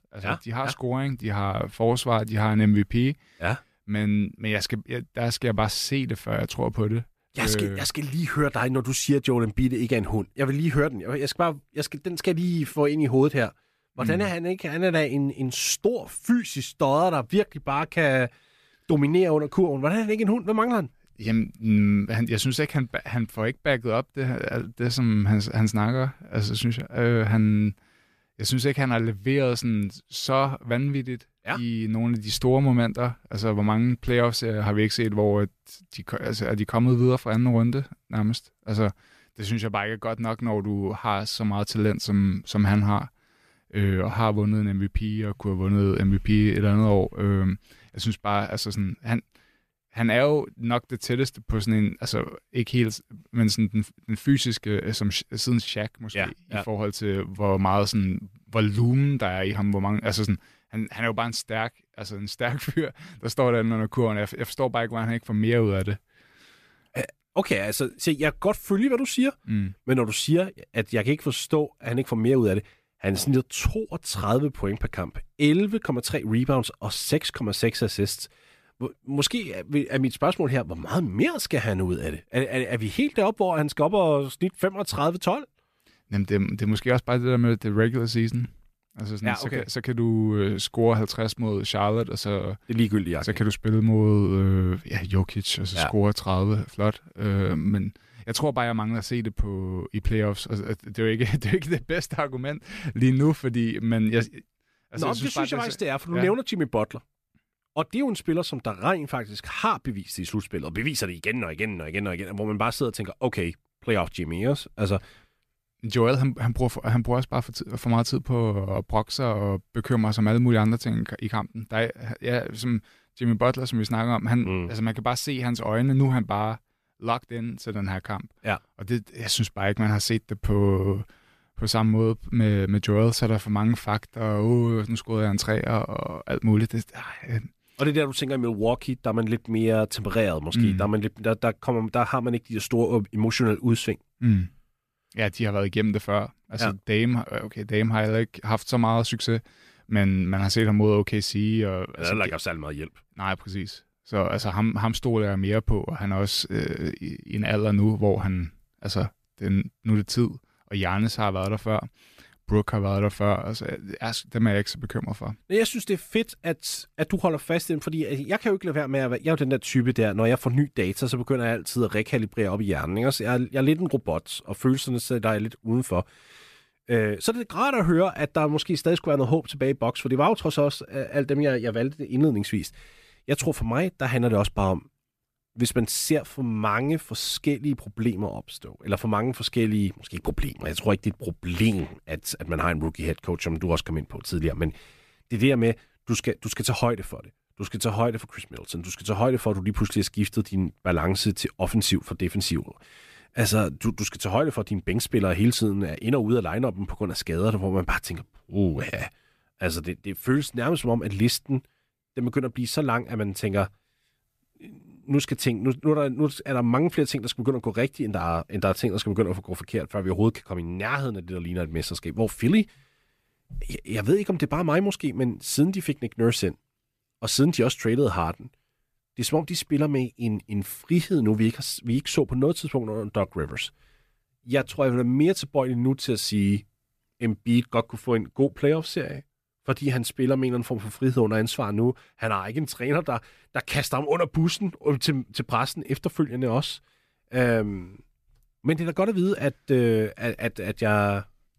Altså, ja, de har scoring, ja. de har forsvar, de har en MVP. Ja. Men, men jeg skal jeg, der skal jeg bare se det før jeg tror på det. Jeg, øh. skal, jeg skal lige høre dig når du siger at Jordan bidte ikke er en hund. Jeg vil lige høre den. Jeg skal bare, jeg skal den skal jeg lige få ind i hovedet her. Hvordan er han ikke? Han er da en, en stor fysisk stodder, der virkelig bare kan dominere under kurven. Hvordan er han ikke en hund? Hvad mangler han? Jamen, han, jeg synes ikke, han, han får ikke backet op det, det som han, han snakker. Altså, synes jeg, øh, han, jeg synes ikke, han har leveret sådan, så vanvittigt ja. i nogle af de store momenter. Altså, hvor mange playoffs har vi ikke set, hvor de altså, er de kommet videre fra anden runde nærmest. Altså, det synes jeg bare ikke er godt nok, når du har så meget talent, som, som han har. Øh, og har vundet en MVP og kunne have vundet MVP et eller andet år. Øh, jeg synes bare, altså sådan, han han er jo nok det tætteste på sådan en, altså ikke helt, men sådan den, den fysiske som siden Shaq måske ja, ja. i forhold til hvor meget sådan volumen der er i ham, hvor mange altså sådan, han han er jo bare en stærk altså en stærk fyr der står der under kurven. Jeg forstår bare ikke hvor han ikke får mere ud af det. Okay, altså så jeg kan godt følge hvad du siger, mm. men når du siger at jeg kan ikke forstå at han ikke får mere ud af det. Han sned 32 point per kamp, 11,3 rebounds og 6,6 assists. Måske er mit spørgsmål her, hvor meget mere skal han ud af det? Er, er, er vi helt deroppe, hvor han skal op og snit 35-12? Jamen, det, er, det er måske også bare det der med det regular season. Altså, sådan, ja, okay. så, kan, så kan du score 50 mod Charlotte, og så, det er ligegyldigt, ja, så okay. kan du spille mod øh, ja, Jokic, og så ja. score 30, flot. Uh, men jeg tror bare, jeg mangler at se det på i playoffs, altså, og det er jo ikke det bedste argument lige nu, fordi... Men jeg, altså, Nå, jeg men synes det bare, synes jeg faktisk, det er, for du nævner ja. Jimmy Butler, og det er jo en spiller, som der rent faktisk har bevist det i slutspillet, og beviser det igen og igen og igen og igen, hvor man bare sidder og tænker, okay, playoff Jimmy også, yes? altså... Joel, han, han, bruger for, han, bruger, også bare for, tid, for meget tid på at brokke og bekymre sig om alle mulige andre ting i kampen. Der er, ja, som Jimmy Butler, som vi snakker om, han, mm. altså, man kan bare se i hans øjne, nu er han bare locked in til den her kamp. Ja. Og det, jeg synes bare ikke, man har set det på, på samme måde med, med Joel, så er der for mange faktorer og uh, nu skudder jeg en træer og alt muligt. Det, ah, ja. Og det er der, du tænker i Milwaukee, der er man lidt mere tempereret måske. Mm. Der, er man lidt, der, der, kommer, der, har man ikke de store emotionelle udsving. Mm. Ja, de har været igennem det før. Altså ja. Dame, okay, Dame har heller ikke haft så meget succes, men man har set ham mod OKC. Han har ikke også alt meget hjælp. Nej, præcis. Så altså, ham, ham stoler jeg mere på, og han er også øh, i, i en alder nu, hvor han, altså, det, nu er det tid, og Jannes har været der før. Brooke har været der før. og altså, dem er jeg ikke så bekymret for. jeg synes, det er fedt, at, at du holder fast i dem, fordi jeg kan jo ikke lade være med at være... Jeg er den der type der, når jeg får ny data, så begynder jeg altid at rekalibrere op i hjernen. Ikke? Så jeg, er, jeg er lidt en robot, og følelserne sidder der er jeg lidt udenfor. Øh, så det er det at høre, at der måske stadig skulle være noget håb tilbage i boks, for det var jo trods også alt dem, jeg, jeg valgte det indledningsvis. Jeg tror for mig, der handler det også bare om, hvis man ser for mange forskellige problemer opstå, eller for mange forskellige, måske ikke problemer, jeg tror ikke, det er et problem, at, at man har en rookie head coach, som du også kom ind på tidligere, men det der med, du skal, du skal tage højde for det. Du skal tage højde for Chris Middleton. Du skal tage højde for, at du lige pludselig har skiftet din balance til offensiv for defensiv. Altså, du, du skal tage højde for, at dine bænkspillere hele tiden er ind og ud af line på grund af skader, hvor man bare tænker, oh ja. Altså, det, det føles nærmest som om, at listen, den begynder at blive så lang, at man tænker, nu skal ting, nu, nu, nu, er der, mange flere ting, der skal begynde at gå rigtigt, end der er, end der er ting, der skal begynde at gå forkert, før vi overhovedet kan komme i nærheden af det, der ligner et mesterskab. Hvor Philly, jeg, jeg ved ikke, om det er bare mig måske, men siden de fik Nick Nurse ind, og siden de også traded Harden, det er som om, de spiller med en, en frihed nu, vi ikke, har, vi ikke så på noget tidspunkt under Doc Rivers. Jeg tror, jeg vil være mere tilbøjelig nu til at sige, at Embiid godt kunne få en god playoff-serie, fordi han spiller med en eller anden form for frihed under ansvar nu. Han har ikke en træner, der, der kaster ham under bussen og til, til pressen efterfølgende også. Øhm, men det er da godt at vide, at, øh, at, at, at, jeg,